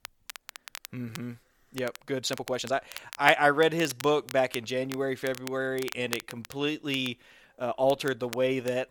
Mm-hmm. Yep. Good simple questions. I I, I read his book back in January, February, and it completely uh, altered the way that